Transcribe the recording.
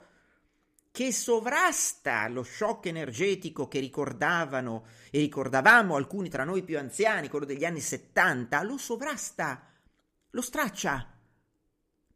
che sovrasta lo shock energetico che ricordavano e ricordavamo alcuni tra noi più anziani, quello degli anni 70, lo sovrasta, lo straccia.